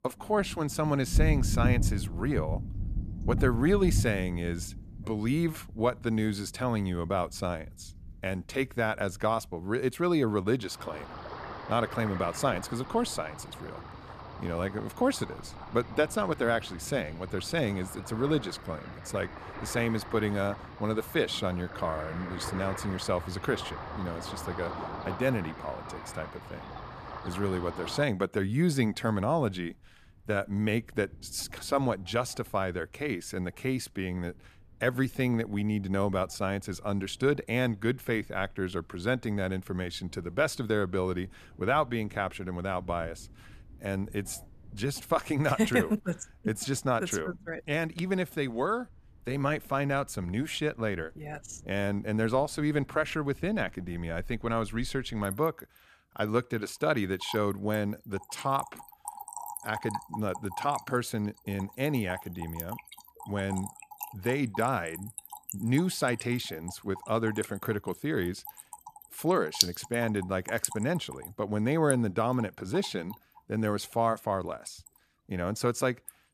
of course when someone is saying science is real, what they're really saying is believe what the news is telling you about science and take that as gospel Re- it's really a religious claim not a claim about science because of course science is real you know like of course it is but that's not what they're actually saying what they're saying is it's a religious claim it's like the same as putting a one of the fish on your car and just announcing yourself as a christian you know it's just like a identity politics type of thing is really what they're saying but they're using terminology that make that somewhat justify their case and the case being that everything that we need to know about science is understood and good faith actors are presenting that information to the best of their ability without being captured and without bias and it's just fucking not true it's just not true perfect. and even if they were they might find out some new shit later yes and and there's also even pressure within academia i think when i was researching my book i looked at a study that showed when the top acad- the top person in any academia when They died, new citations with other different critical theories flourished and expanded like exponentially. But when they were in the dominant position, then there was far, far less, you know. And so it's like